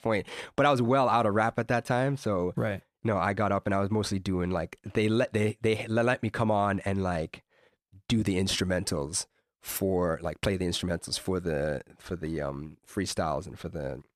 point but i was well out of rap at that time so right no, I got up and I was mostly doing like they let they they let me come on and like do the instrumentals for like play the instrumentals for the for the um freestyles and for the